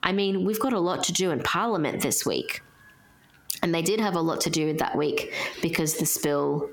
I mean, we've got a lot to do in Parliament this week. And they did have a lot to do that week because the spill